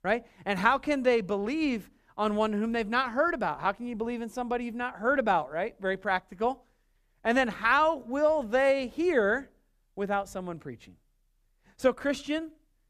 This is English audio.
right? And how can they believe on one whom they've not heard about? How can you believe in somebody you've not heard about, right? Very practical. And then how will they hear without someone preaching? So, Christian,